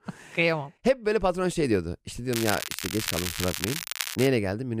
Kıyamam. Hep böyle patron şey diyordu. İşte diyorum ya işte geç kaldım kusura bakmayın. Neyle geldim?